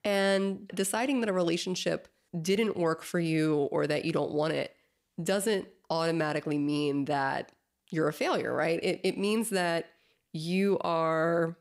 and deciding that a relationship didn't work for you or that you don't want it doesn't automatically mean that you're a failure right it, it means that you are